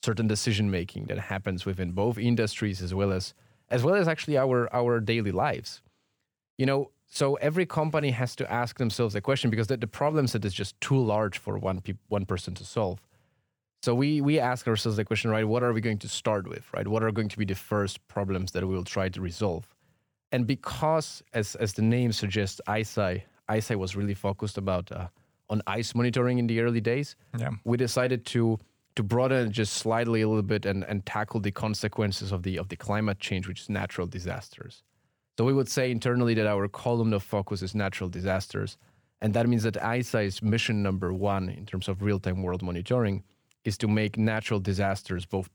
certain decision making that happens within both industries as well as as well as actually our our daily lives, you know. So, every company has to ask themselves a question because the, the problem set is that just too large for one person to solve. So, we, we ask ourselves the question, right? What are we going to start with, right? What are going to be the first problems that we will try to resolve? And because, as, as the name suggests, ISI was really focused about, uh, on ice monitoring in the early days, yeah. we decided to, to broaden just slightly a little bit and, and tackle the consequences of the, of the climate change, which is natural disasters so we would say internally that our column of focus is natural disasters, and that means that isa's mission number one in terms of real-time world monitoring is to make natural disasters, both